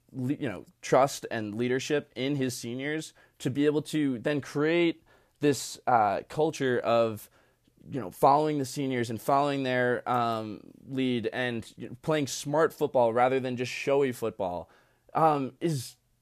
le- you know trust and leadership in his seniors to be able to then create. This uh, culture of, you know, following the seniors and following their um, lead and you know, playing smart football rather than just showy football um, is